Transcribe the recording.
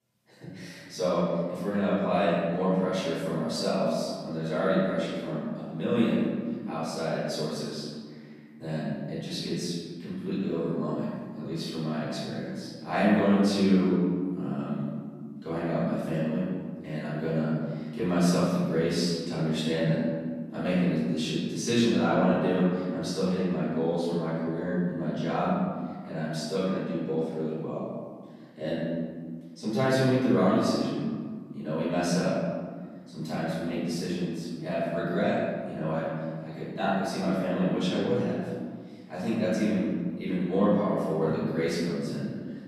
So, if we're going to apply more pressure from ourselves when there's already pressure from a million outside sources, then it just gets completely overwhelming, at least from my experience. I am going to um go hang out with my family and i'm going to give myself the grace to understand that I'm making a- decision that I want to do I'm still hitting my goals for my career and my job, and I'm still going to do both really well and Sometimes we make the wrong decision, you know, we mess up. Sometimes we make decisions we have regret. You know, I, I could not go see my family, I wish I would have. I think that's even even more powerful where the grace comes in,